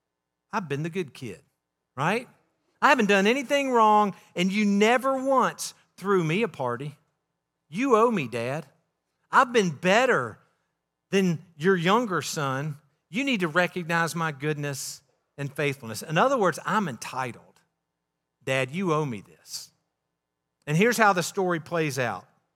I've been the good kid, right? I haven't done anything wrong, and you never once threw me a party. You owe me, Dad. I've been better than your younger son. You need to recognize my goodness and faithfulness. In other words, I'm entitled. Dad, you owe me this. And here's how the story plays out